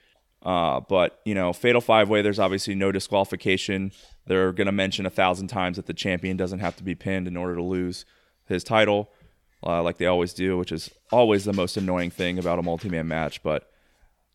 but, you know, Fatal Five Way, there's obviously no disqualification. They're going to mention a thousand times that the champion doesn't have to be pinned in order to lose his title uh, like they always do which is always the most annoying thing about a multi-man match but